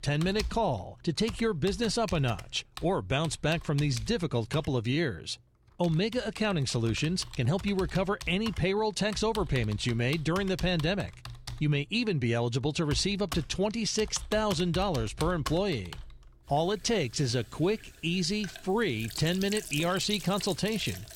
10 minute call to take your business up a notch or bounce back from these difficult couple of years. Omega Accounting Solutions can help you recover any payroll tax overpayments you made during the pandemic. You may even be eligible to receive up to $26,000 per employee. All it takes is a quick, easy, free 10-minute ERC consultation